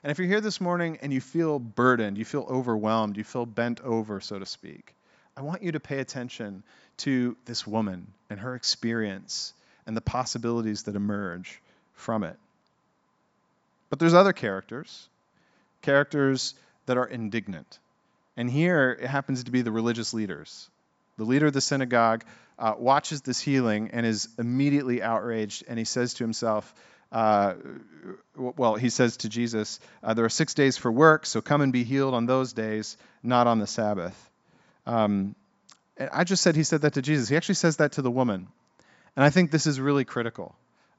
And if you're here this morning and you feel burdened, you feel overwhelmed, you feel bent over, so to speak i want you to pay attention to this woman and her experience and the possibilities that emerge from it but there's other characters characters that are indignant and here it happens to be the religious leaders the leader of the synagogue uh, watches this healing and is immediately outraged and he says to himself uh, well he says to jesus uh, there are six days for work so come and be healed on those days not on the sabbath um, and i just said he said that to jesus. he actually says that to the woman. and i think this is really critical.